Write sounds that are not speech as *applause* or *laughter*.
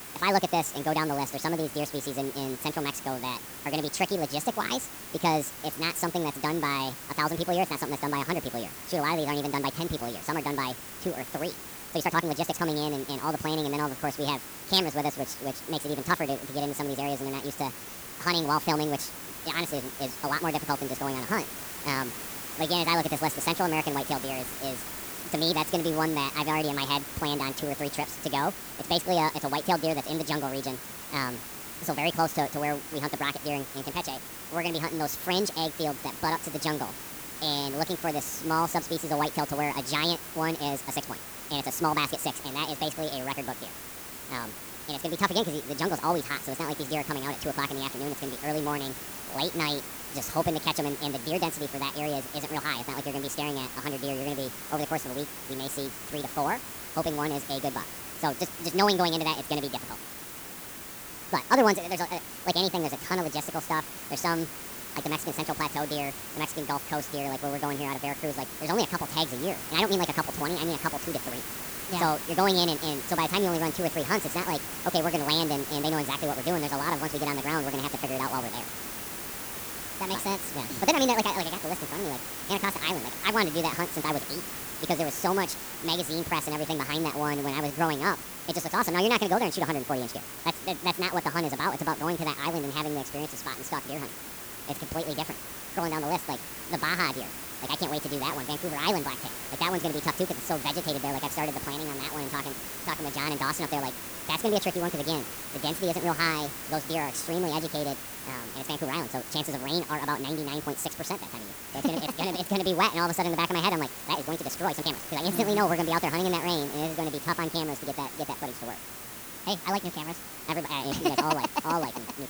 if I look at this and go down the list, there's some of these deer species in, in central Mexico that are going to be tricky logistic wise, because it's not something that's done by a thousand people a year. It's not something that's done by a hundred people a year. Shoot, a lot of these aren't even done by ten people a year. Some are done by two or three. So you start talking logistics coming in and, and all the planning, and then all of, of course we have cameras with us, which which makes it even tougher to to get into some of these areas and they're not used to hunting while filming, which honestly is is a lot more difficult than just going on a hunt. Um, but again, as I look at this list, the Central American white tailed deer is is to me that's going to be one that I've already in my head planned on two or three trips to go. It's basically a it's a white-tailed deer that's in the jungle region. Um so very close to to where we hunt the brocket deer in Campeche. We're going to be hunting those fringe egg fields that butt up to the jungle and looking for this small subspecies of white-tail to where a giant one is a 6 point. And it's a small basket six, and that is basically a record book deer. Um, and it's going to be tough again because the jungle is always hot. So it's not like these deer are coming out at two o'clock in the afternoon. It's going to be early morning, late night, just hoping to catch them. And, and the deer density for that area is, isn't real high. It's not like you're going to be staring at 100 deer. You're going to be, over the course of a week, we may see three to four, hoping one is a good buck so just, just knowing going into that it's going to be difficult but other ones there's a, a, like anything there's a ton of logistical stuff there's some like the mexican central plateau deer the mexican gulf coast deer like where we're going here out of veracruz like there's only a couple tags a year and i don't mean like a couple 20 i mean a couple two to three yeah. So, you're going in, and, and so by the time you only run two or three hunts, it's not like, okay, we're going to land and, and they know exactly what we're doing. There's a lot of, once we get on the ground, we're going to have to figure it out while we're there. That makes but, sense. Yeah. But then, I mean, they're like, I, like, I got the list in front of me, like, Anacosta Island. Like, I've wanted to do that hunt since I was eight because there was so much magazine press and everything behind that one when I was growing up. It just looks awesome. Now you are not going to go there and shoot one hundred and forty inch deer. That's that, that's not what the hunt is about. It's about going to that island and having the experience of spot and stalk deer hunting. It's completely different. Crawling down the list, like the Baja deer, like I can't wait to do that one. Vancouver Island blacktail, like that one's going to be tough too because it's so vegetated there. Like I've started the planning on that one and talking talking with John and Dawson up there. Like that's going to be a tricky one because again, the density isn't real high. Those deer are extremely educated, um, and it's Vancouver Island, so chances of rain are about ninety nine point six percent that time of year. So it's gonna, *laughs* it's gonna, it's gonna be wet, and all of a sudden, in the back of my head, I'm like, that is going to destroy some cameras because I instantly mm-hmm. know we're gonna be out there hunting in that rain, and it is going to be tough on cameras to get that get that footage to work. Hey, I like new cameras everybody you guys all like *laughs* all like new, new